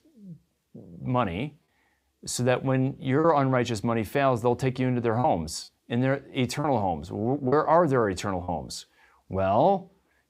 money so that when your unrighteous money fails, they'll take you into their homes, in their eternal homes. Where are their eternal homes? Well,